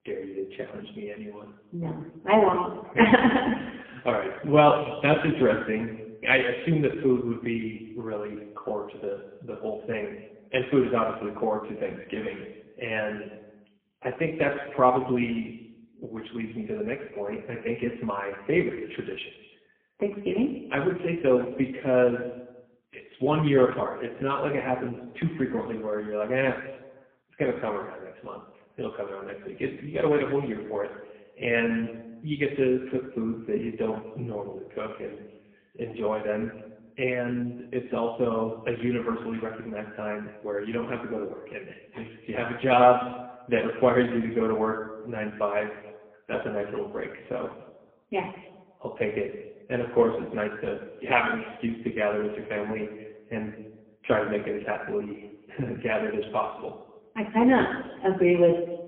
dare you to challenge me anyone. No, I won't. All right. Well, that's interesting. I assume that food would be really core to the, the whole thing. And food is obviously core to Thanksgiving. And I think that's probably which leads me to the next point. I think it's my favorite tradition. Thanksgiving? I would say so because it's one year apart. It's not like it happens too frequently where you're like, eh, it's going to come around next month. It'll come around next week. It, you got to wait a whole year for it. And you get to cook foods that you don't normally cook and enjoy them. And it's also a universally recognized time where you don't have to go to work. And if you have a job that requires you to go to work nine to five, that's a nice little break. So, yeah, I'll take it. And of course it's nice to have an excuse to gather with your family and try to make it as happily gathered as possible. I kind of agree with